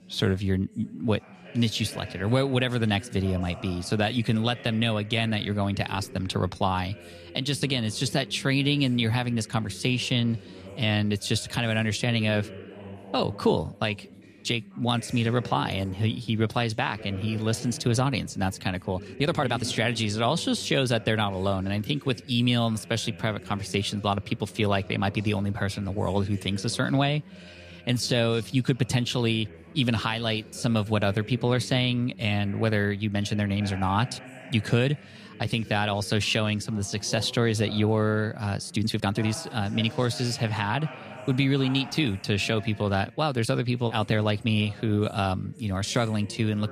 sort of your what niche you selected or wh- whatever the next video might be so that you can let them know again that you're going to ask them to reply and just again it's just that training and you're having this conversation and it's just kind of an understanding of oh cool like Jake wants me to reply and he replies back and he listens to his audience. And that's kind of cool. The other part about the strategy is it also shows that they're not alone. And I think with email and especially private conversations, a lot of people feel like they might be the only person in the world who thinks a certain way. And so if you could potentially even highlight some of what other people are saying and whether you mention their names or not. You could, I think that also showing some of the success stories that your uh, students who have gone through these uh, mini courses have had would be really neat too to show people that wow, there's other people out there like me who um, you know are struggling too and